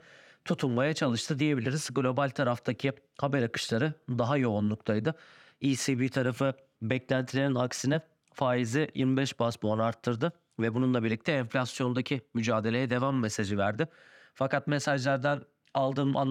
tutunmaya çalıştı diyebiliriz. Global taraftaki haber akışları daha yoğunluktaydı. ECB tarafı beklentilerin aksine faizi 25 bas puan arttırdı ve bununla birlikte enflasyondaki mücadeleye devam mesajı verdi. Fakat mesajlardan aldığım,